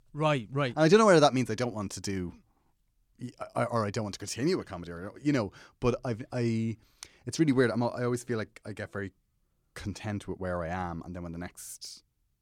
right, right. And I don't know whether that means I don't want to do, or I don't want to continue a comedy, or you know. But i I, it's really weird. I'm, i always feel like I get very content with where I am, and then when the next,